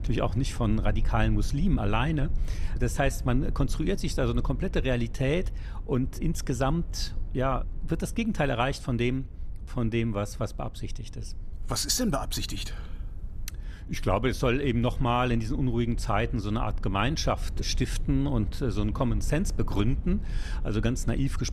auch nicht von radikalen Muslimen alleine. Das heißt, man konstruiert sich da so eine komplette Realität und insgesamt ja, wird das Gegenteil erreicht von dem, von dem, was, was beabsichtigt ist. Was ist denn beabsichtigt? Ich glaube, es soll eben nochmal in diesen unruhigen Zeiten so eine Art Gemeinschaft stiften und so einen Common Sense begründen. Also ganz naiv